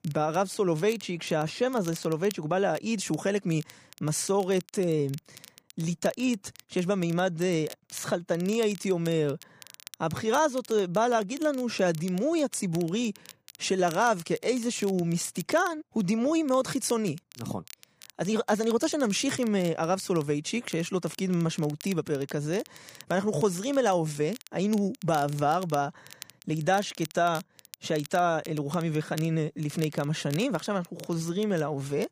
ברב סולובייצ'יק, שהשם הזה, סולובייצ'יק, הוא בא להעיד שהוא חלק ממסורת אה, ליטאית, שיש בה מימד אה, שכלתני, הייתי אומר. הבחירה הזאת באה להגיד לנו שהדימוי הציבורי של הרב כאיזשהו מיסטיקן, הוא דימוי מאוד חיצוני. נכון. אז אני, אז אני רוצה שנמשיך עם uh, הרב סולובייצ'יק, שיש לו תפקיד משמעותי בפרק הזה, ואנחנו חוזרים אל ההווה, היינו בעבר, בלידה השקטה שהייתה אל רוחמי וחנין לפני כמה שנים, ועכשיו אנחנו חוזרים אל ההווה,